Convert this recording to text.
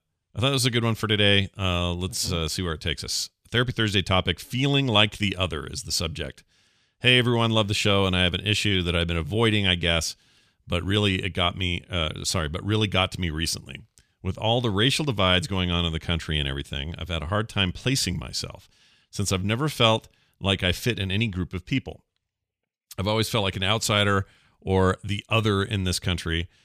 I thought it was a good one for today. Uh, let's uh, see where it takes us. Therapy Thursday topic Feeling like the other is the subject. Hey, everyone, love the show, and I have an issue that I've been avoiding, I guess, but really it got me, uh, sorry, but really got to me recently. With all the racial divides going on in the country and everything, I've had a hard time placing myself since I've never felt like I fit in any group of people. I've always felt like an outsider or the other in this country